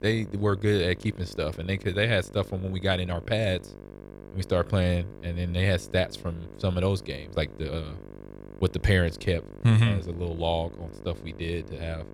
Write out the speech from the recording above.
they were good at keeping stuff, and they could they had stuff from when we got in our pads. We start playing, and then they had stats from some of those games, like the uh, what the parents kept mm-hmm. as a little log on stuff we did. To have,